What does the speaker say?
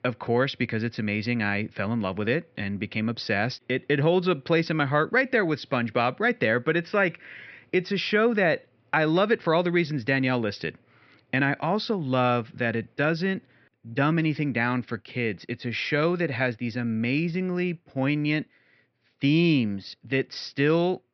of course, because it's amazing, I fell in love with it and became obsessed. It, it holds a place in my heart right there with SpongeBob, right there. But it's like, it's a show that I love it for all the reasons Danielle listed. And I also love that it doesn't dumb anything down for kids. It's a show that has these amazingly poignant themes that still